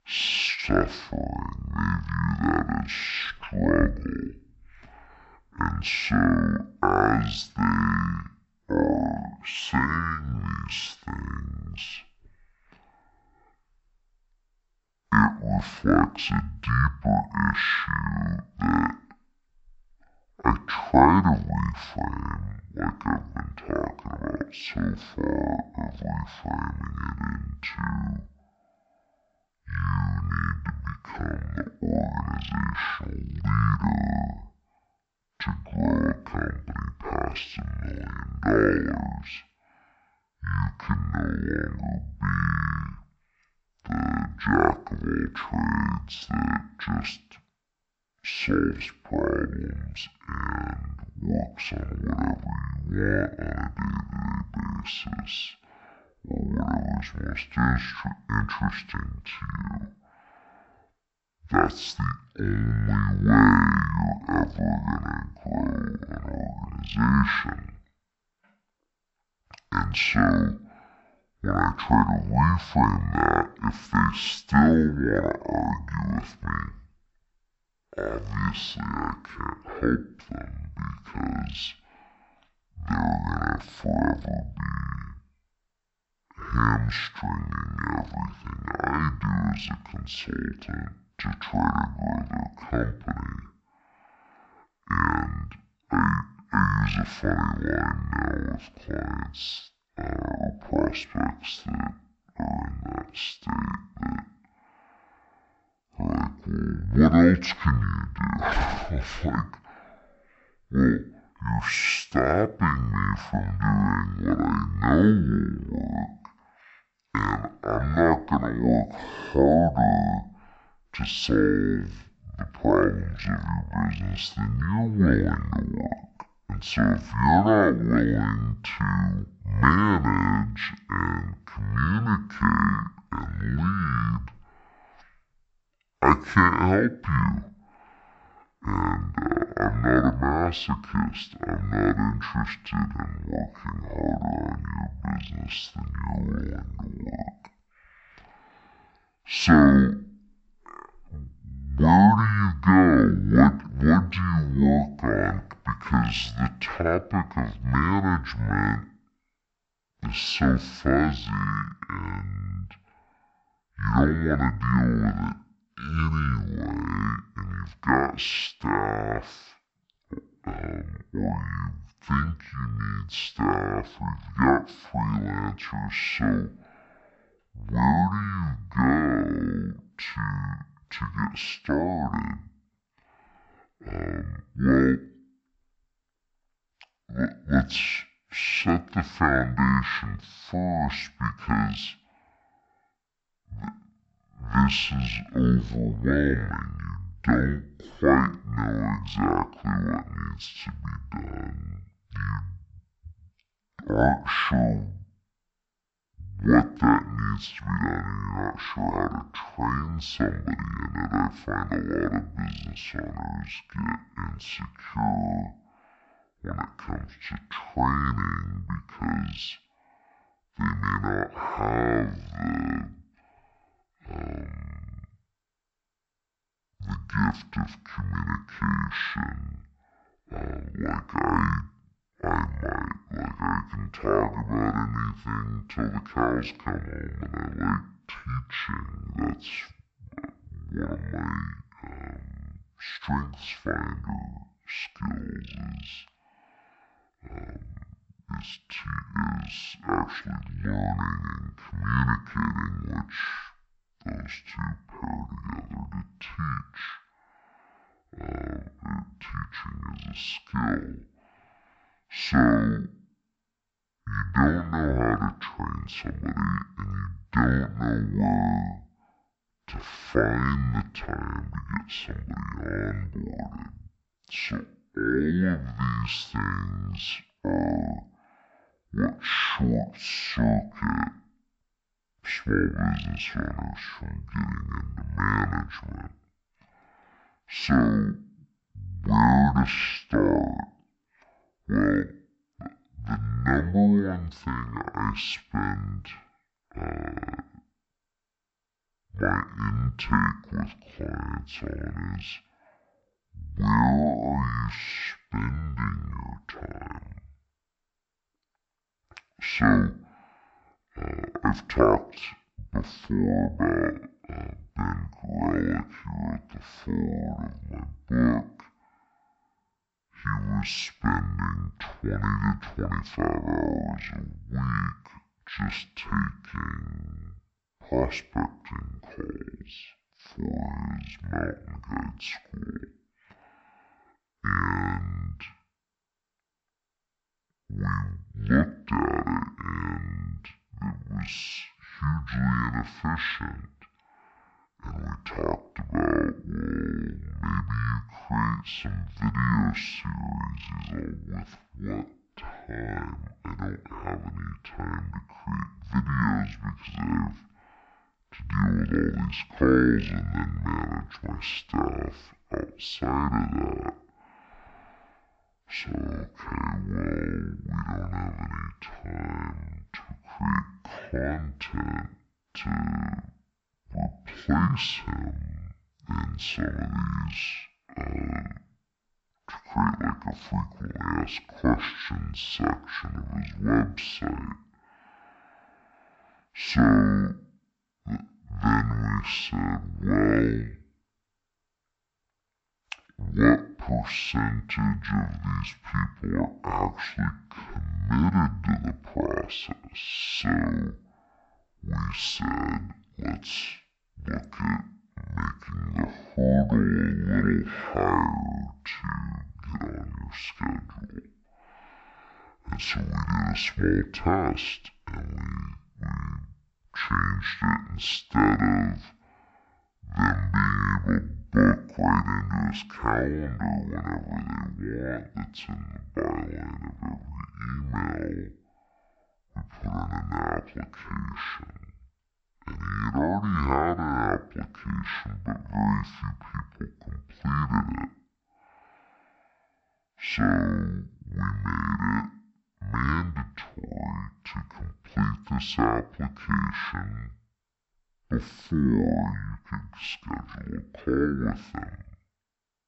suffering, they view that as struggle. And so, as they are saying these things, it reflects a deeper issue that I try to reframe, like I've been talking about so far, of reframing it into you need to become the organizational leader. To grow a company past a million dollars, you can no longer be the jack of all trades that just solves problems and works on whatever you want on a day to day basis or whatever is most interesting to you. That's the only way you're ever gonna grow an organization. And so when I try to reframe that, if they still wanna argue with me, obviously I can't help them because they're gonna forever be hamstringing everything I do as a consultant to try to grow their company. And I, I use a funny line now with clients uh, or prospects that are in that state that they're like, Well, what else can you do? I'm like, Well, you're stopping me from doing what I know will work. And I'm not going to work harder to solve the problems of your business than you're willing to work. And so, if you're not willing to manage and communicate and lead, I can't help you. And uh, I'm not a masochist. I'm not interested in working harder on your business than you're willing to work. So, where do you go? what What do you work on? Because the topic of management is so fuzzy, and you don't want to deal with it anyway, and you've got staff um, or you think you need staff or you've got freelancers. So where do you go to to get started? Um, well, l- let's set the foundation first because th- this is overwhelming. You don't quite know exactly what needs to be done. You aren't sure what that needs to be done and you're not sure how to train somebody in it. I find a lot of business owners get insecure when it comes to training because they may not have the um the gift of communication uh like I I might like I can talk about anything until the cows come home and I like teaching. That's one of my um strengths finder skills is um is te- is actually learning and communicating which those two pair together to teach. Uh teaching is a skill. So you don't know how to train somebody and you don't know where to find the time to get somebody onboarded. So, all of these things are what short circuit small business owners from getting into management. So, where to start? Well, the number one thing I spend uh, my intake with clients on is where are you spending your time? So, uh, I've talked before about uh, Ben Gorelick, he wrote the forward of my book he was spending 20 to 25 hours a week just taking prospecting calls for his mountain guide school and we looked at it and it was hugely inefficient and we talked about well maybe you create some video series he's all with what time i don't have any time to create videos because i have to deal with all these calls and then manage my staff outside of that so okay well we don't have any time to create content to replace him in some of these uh to create like a frequently asked questions section of his website. So th- then we said, well, what percentage of these people are actually committed to the process? So we said, let's look at making the hurdle a little higher to get on your schedule. And so we did a small test and we we changed it. Instead of them being able to book right into his calendar whenever they want, that's in the byline of every email, we put in an application. And he had already had an application, but very few people completed it. So, we made it mandatory to complete this application before you could schedule a call with them.